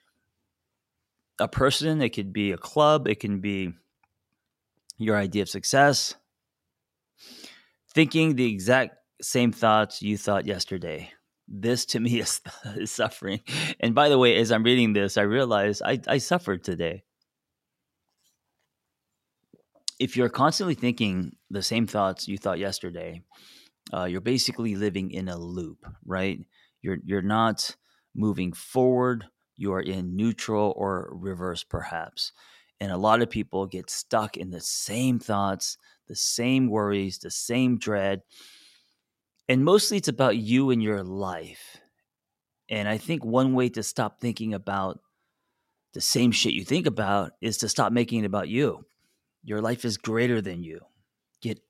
a person; it could be a club; it can be your idea of success thinking the exact same thoughts you thought yesterday this to me is, is suffering and by the way as i'm reading this i realize i, I suffered today if you're constantly thinking the same thoughts you thought yesterday uh, you're basically living in a loop right You're you're not moving forward you are in neutral or reverse perhaps and a lot of people get stuck in the same thoughts the same worries, the same dread. And mostly it's about you and your life. And I think one way to stop thinking about the same shit you think about is to stop making it about you. Your life is greater than you. Get